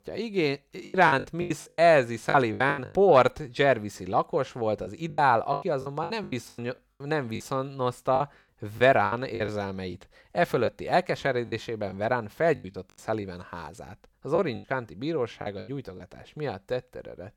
igény. Iránt Miss Elzi Sullivan Port jervisi lakos volt az ideál, aki azonban nem viszony nem viszonozta Verán érzelmeit. E fölötti elkeseredésében Verán felgyújtotta Sullivan házát. Az Orange County bíróság a gyújtogatás miatt tettere,